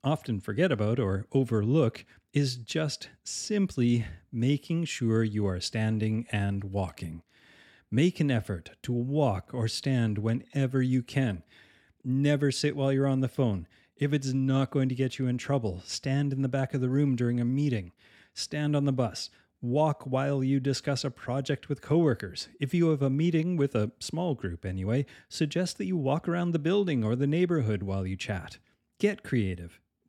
often forget about or overlook is just simply making sure you are standing and walking. Make an effort to walk or stand whenever you can. Never sit while you're on the phone. If it's not going to get you in trouble, stand in the back of the room during a meeting. Stand on the bus. Walk while you discuss a project with coworkers. If you have a meeting with a small group, anyway, suggest that you walk around the building or the neighborhood while you chat. Get creative,